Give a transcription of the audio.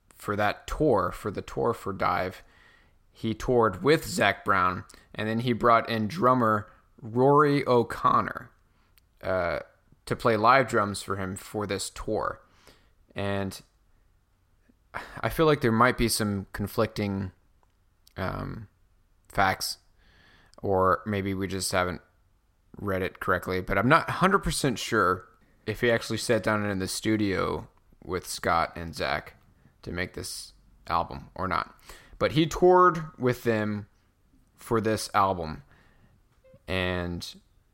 for that tour, for the tour for Dive, he toured with Zach Brown. And then he brought in drummer Rory O'Connor uh, to play live drums for him for this tour. And I feel like there might be some conflicting um, facts, or maybe we just haven't read it correctly. But I'm not 100% sure. If he actually sat down in the studio with Scott and Zach to make this album or not but he toured with them for this album and